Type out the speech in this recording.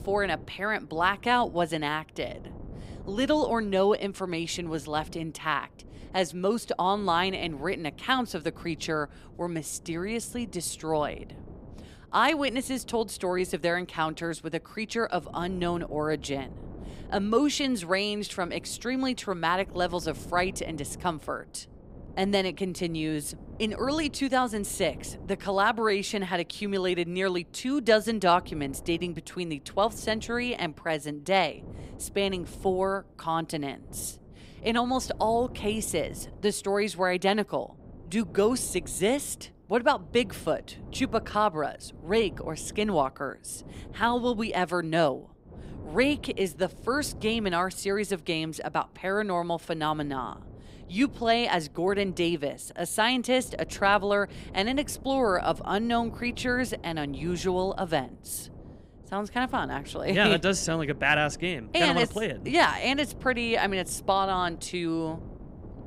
an apparent blackout was enacted. Little or no information was left intact, as most online and written accounts of the creature were mysteriously destroyed. Eyewitnesses told stories of their encounters with a creature of unknown origin. Emotions ranged from extremely traumatic levels of fright and discomfort. And then it continues In early 2006, the collaboration had accumulated nearly two dozen documents dating between the 12th century and present day, spanning four continents. In almost all cases, the stories were identical. Do ghosts exist? What about Bigfoot, Chupacabras, Rake, or Skinwalkers? How will we ever know? Rake is the first game in our series of games about paranormal phenomena. You play as Gordon Davis, a scientist, a traveler, and an explorer of unknown creatures and unusual events. Sounds kind of fun, actually. Yeah, that does sound like a badass game. And kind of want to play it. Yeah, and it's pretty, I mean, it's spot on to...